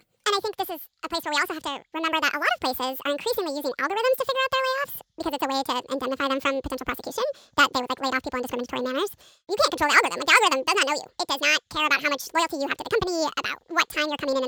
And I think this is. A place where we also have to remember that a lot of places are increasingly using algorithms to figure out their layoffs because it's a way to indemnify them from potential prosecution that they would like laid off people in discriminatory manners. You can't control the algorithm. Like, the algorithm does not know you, it does not care about how much loyalty you have to the company, about what time you're coming in